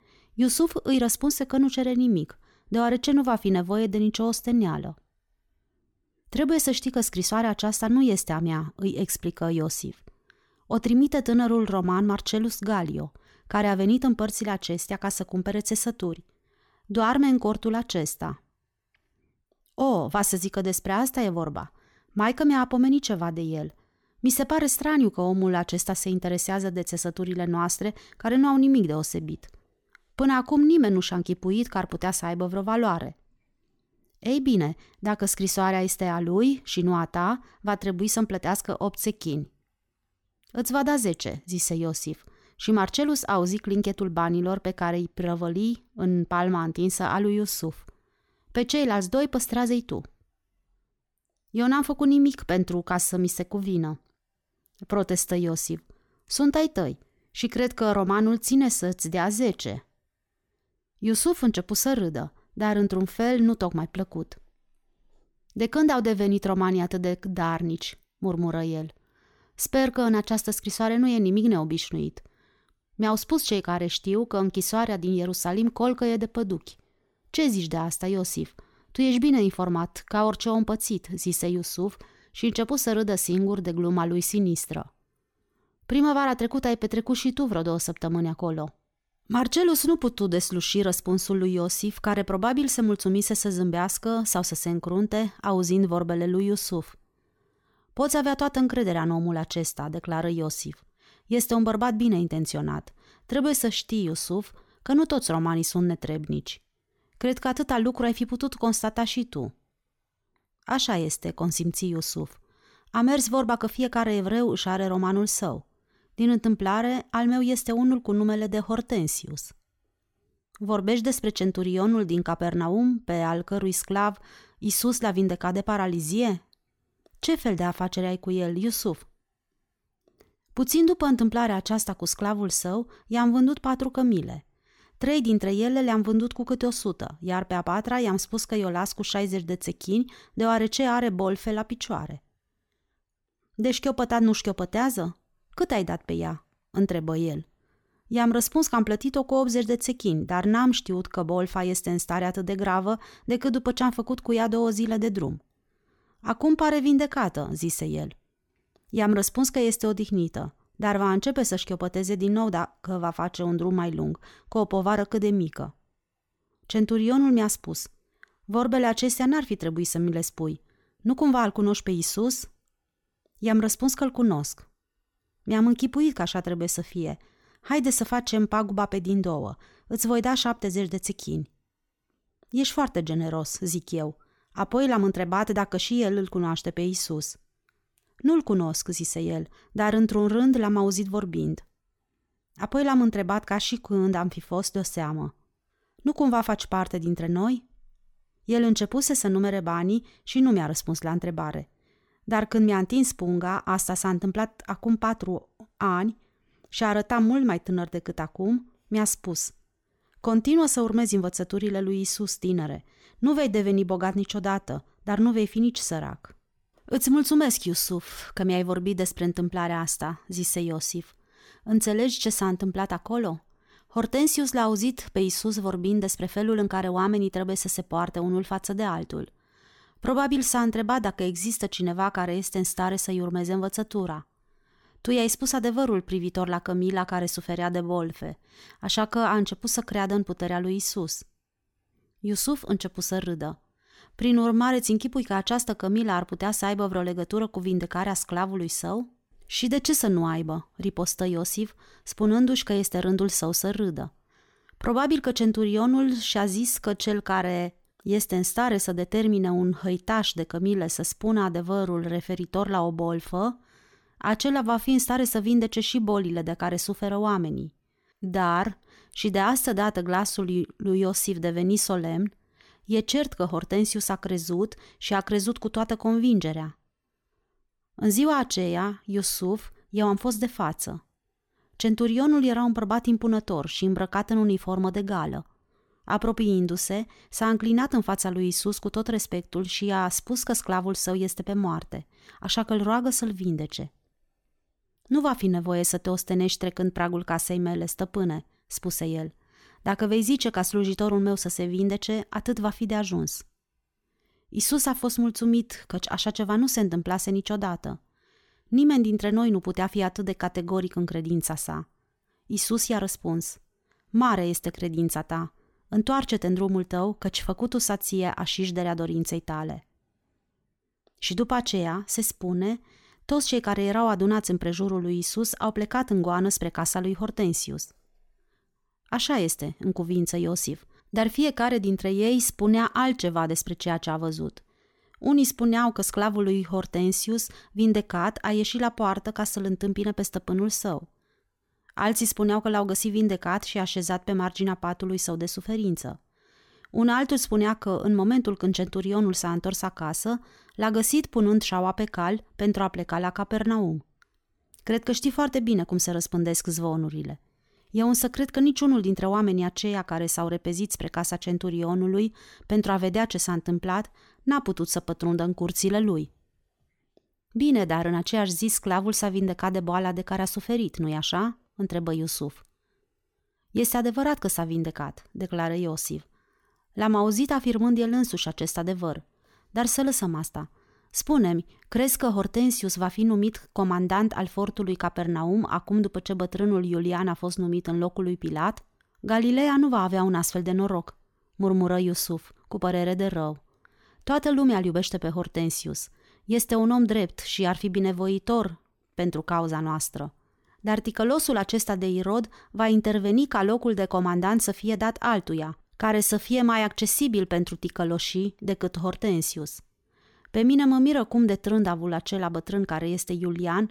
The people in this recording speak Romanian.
Iusuf îi răspunse că nu cere nimic, deoarece nu va fi nevoie de nicio osteneală. Trebuie să știi că scrisoarea aceasta nu este a mea, îi explică Iosif. O trimite tânărul roman Marcelus Galio, care a venit în părțile acestea ca să cumpere țesături. Doarme în cortul acesta. O, oh, va să zică despre asta e vorba. Maica mi-a apomenit ceva de el. Mi se pare straniu că omul acesta se interesează de țesăturile noastre care nu au nimic deosebit. Până acum nimeni nu și-a închipuit că ar putea să aibă vreo valoare. Ei bine, dacă scrisoarea este a lui și nu a ta, va trebui să-mi plătească opt sechini. Îți va da zece, zise Iosif, și Marcelus auzi clinchetul banilor pe care îi prăvăli în palma întinsă a lui Iusuf. Pe ceilalți doi păstrează-i tu. Eu n-am făcut nimic pentru ca să mi se cuvină, protestă Iosif. Sunt ai tăi și cred că romanul ține să-ți dea zece, Iusuf început să râdă, dar într-un fel nu tocmai plăcut. De când au devenit romanii atât de darnici?" murmură el. Sper că în această scrisoare nu e nimic neobișnuit. Mi-au spus cei care știu că închisoarea din Ierusalim colcă e de păduchi. Ce zici de asta, Iosif? Tu ești bine informat, ca orice om pățit, zise Iusuf și început să râdă singur de gluma lui sinistră. Primăvara trecută ai petrecut și tu vreo două săptămâni acolo, Marcelus nu putu desluși răspunsul lui Iosif, care probabil se mulțumise să zâmbească sau să se încrunte, auzind vorbele lui Iusuf. Poți avea toată încrederea în omul acesta, declară Iosif. Este un bărbat bine intenționat. Trebuie să știi, Iusuf, că nu toți romanii sunt netrebnici. Cred că atâta lucru ai fi putut constata și tu. Așa este, consimții Iusuf. A mers vorba că fiecare evreu își are romanul său. Din întâmplare, al meu este unul cu numele de Hortensius. Vorbești despre centurionul din Capernaum, pe al cărui sclav Iisus l-a vindecat de paralizie? Ce fel de afacere ai cu el, Iusuf? Puțin după întâmplarea aceasta cu sclavul său, i-am vândut patru cămile. Trei dintre ele le-am vândut cu câte o sută, iar pe a patra i-am spus că i-o las cu 60 de țechini, deoarece are bolfe la picioare. Deci, șchiopătat nu șchiopătează? Cât ai dat pe ea? Întrebă el. I-am răspuns că am plătit-o cu 80 de țechini, dar n-am știut că bolfa este în stare atât de gravă decât după ce am făcut cu ea două zile de drum. Acum pare vindecată, zise el. I-am răspuns că este odihnită, dar va începe să șchiopăteze din nou dacă va face un drum mai lung, cu o povară cât de mică. Centurionul mi-a spus, vorbele acestea n-ar fi trebuit să mi le spui. Nu cumva îl cunoști pe Isus? I-am răspuns că îl cunosc. Mi-am închipuit că așa trebuie să fie. Haide să facem paguba pe din două. Îți voi da șaptezeci de țechini. Ești foarte generos, zic eu. Apoi l-am întrebat dacă și el îl cunoaște pe Isus. Nu-l cunosc, zise el, dar într-un rând l-am auzit vorbind. Apoi l-am întrebat ca și când am fi fost de seamă. Nu cumva faci parte dintre noi? El începuse să numere banii și nu mi-a răspuns la întrebare. Dar când mi-a întins punga, asta s-a întâmplat acum patru ani și arăta mult mai tânăr decât acum, mi-a spus: Continuă să urmezi învățăturile lui Isus tinere. Nu vei deveni bogat niciodată, dar nu vei fi nici sărac. Îți mulțumesc, Iusuf, că mi-ai vorbit despre întâmplarea asta, zise Iosif. Înțelegi ce s-a întâmplat acolo? Hortensius l-a auzit pe Isus vorbind despre felul în care oamenii trebuie să se poarte unul față de altul. Probabil s-a întrebat dacă există cineva care este în stare să-i urmeze învățătura. Tu i-ai spus adevărul privitor la Cămila care suferea de bolfe, așa că a început să creadă în puterea lui Isus. Iusuf început să râdă. Prin urmare, ți-nchipui că această Cămila ar putea să aibă vreo legătură cu vindecarea sclavului său? Și de ce să nu aibă? ripostă Iosif, spunându-și că este rândul său să râdă. Probabil că centurionul și-a zis că cel care este în stare să determine un hăitaș de cămile să spună adevărul referitor la o bolfă, acela va fi în stare să vindece și bolile de care suferă oamenii. Dar, și de asta dată glasul lui Iosif deveni solemn, e cert că Hortensiu s a crezut și a crezut cu toată convingerea. În ziua aceea, Iosuf, eu am fost de față. Centurionul era un bărbat impunător și îmbrăcat în uniformă de gală. Apropiindu-se, s-a înclinat în fața lui Isus cu tot respectul și a spus că sclavul său este pe moarte, așa că îl roagă să-l vindece. Nu va fi nevoie să te ostenești trecând pragul casei mele stăpâne, spuse el, dacă vei zice ca slujitorul meu să se vindece, atât va fi de ajuns. Isus a fost mulțumit, căci așa ceva nu se întâmplase niciodată. Nimeni dintre noi nu putea fi atât de categoric în credința sa. Isus i-a răspuns, Mare este credința ta. Întoarce-te în drumul tău, căci făcutul să ție așișderea dorinței tale. Și după aceea, se spune, toți cei care erau adunați în prejurul lui Isus au plecat în goană spre casa lui Hortensius. Așa este, în cuvință Iosif, dar fiecare dintre ei spunea altceva despre ceea ce a văzut. Unii spuneau că sclavul lui Hortensius, vindecat, a ieșit la poartă ca să-l întâmpine pe stăpânul său. Alții spuneau că l-au găsit vindecat și așezat pe marginea patului său de suferință. Un altul spunea că, în momentul când centurionul s-a întors acasă, l-a găsit punând șaua pe cal pentru a pleca la Capernaum. Cred că știi foarte bine cum se răspândesc zvonurile. Eu însă cred că niciunul dintre oamenii aceia care s-au repezit spre casa centurionului pentru a vedea ce s-a întâmplat n-a putut să pătrundă în curțile lui. Bine, dar în aceeași zi, sclavul s-a vindecat de boala de care a suferit, nu-i așa? Întrebă Iusuf. Este adevărat că s-a vindecat, declară Iosif. L-am auzit afirmând el însuși acest adevăr. Dar să lăsăm asta. Spunem, crezi că Hortensius va fi numit comandant al fortului Capernaum acum după ce bătrânul Iulian a fost numit în locul lui Pilat? Galilea nu va avea un astfel de noroc, murmură Iusuf, cu părere de rău. Toată lumea îl iubește pe Hortensius. Este un om drept și ar fi binevoitor pentru cauza noastră dar ticălosul acesta de Irod va interveni ca locul de comandant să fie dat altuia, care să fie mai accesibil pentru ticăloșii decât Hortensius. Pe mine mă miră cum de trândavul acela bătrân care este Iulian